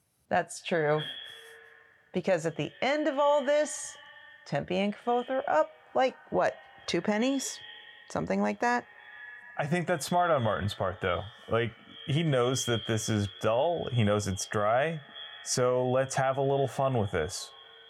That's true. Because at the end of all this, Tempe and Kvoth are up like, what, two pennies? Something like that? I think that's smart on Martin's part, though. Like, he knows that this is dull, he knows it's dry. So let's have a little fun with this.